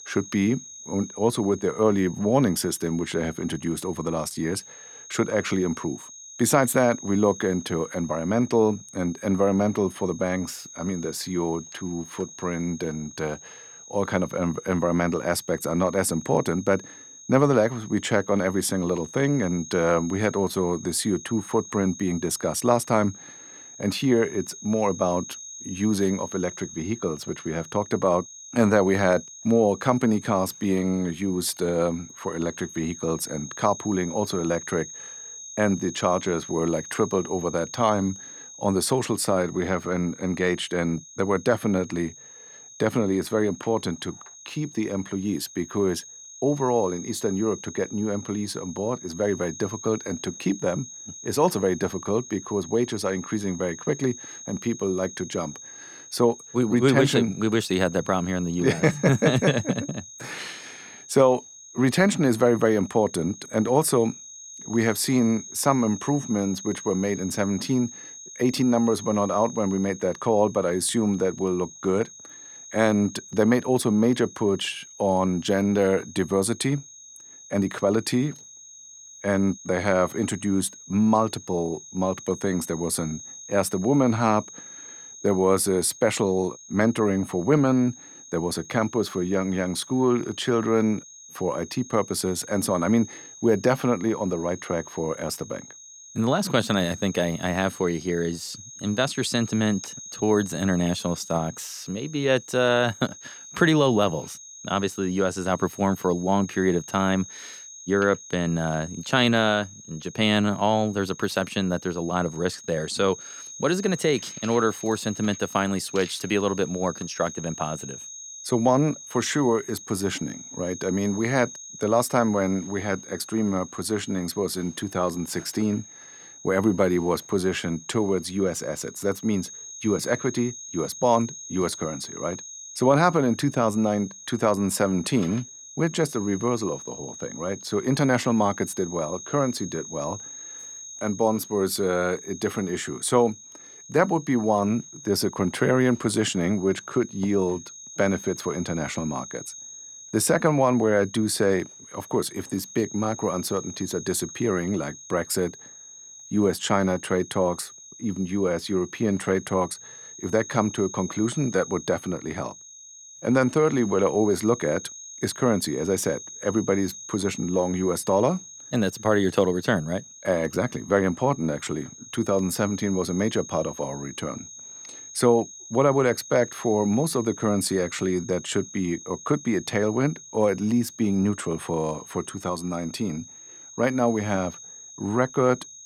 should be also with the early warning system which I have introduced over the last years should actually improve. Besides that we look into environmental and environmental for the banks I mean the CO2 footprint and uh, all kind of env- environmental aspects are not as important but nevertheless we check on every single little thing and uh, we had also the CO2 footprint being discussed last time and here it's more about using of electric vehicles, which we have talked about, and that we had more company cars being used um, for electric vehicles and carpooling also electric. and the charges were like tripled over that time. on the social side, we have en- engaged and there were definitely, definitely it's very important to keep the employees because overall in eastern europe to get new employees on board is very very difficult and to keep them is also very difficult because wages are increasing very quickly and people like to jump so we, we, retention... we, wish, they, we wish they had that problem here in the us so retention is very very important and also we have seen some improvements which were made in 17 18 numbers were not out when we made that call but i assume that will look good and they made also a major push on gender diversity and equality. And they have introduced multiple, multiple things. There was an Esther Woman Hub. There was a special mentoring for women. There was a campus for young, young school children for IT purposes and so on. I mean, we're definitely on the right track for Asta Bank and the last question i, I think I, I have for you here is investor sentiment towards international stocks maybe at uh pretty low levels obviously the us has outperformed for a long period of time europe and uh, china and japan all there's a perception that there's a lot of risk there so what is it going to take in order for sentiment to finally switch to be a little bit more constructive and positive so one for sure is positioning right i mean we had the last time when we had extreme uh, positionings was in 2016, where everybody was positioned towards US assets. That means US equity, US bond, US currency, right? So, what happened in 2009, 2017, we had just a reversal of the whole thing, right? So, international markets did well, currency did well, and bonds were uh, a different issue. So, that would be one, there's a contrarian positioning which could yield benefits for international markets. The second one, where I do say, of course, if these big macro uncertainties are disappearing, like Brexit, U.S.-China trade talks, even U.S.-European trade talks, if that come to a conclusion, that would definitely help. And then, thirdly, what I always look at is currency. As I said, everybody's positioned long U.S. dollar, and that's a part of your total return, right? Uh, exactly. Very important, actually. Two thousand and seventeen was a major part of our return. So. What I would expect for most of the currency, actually, that should be or could be a tailwind or at least being neutral for, for 2019. Right now, we have record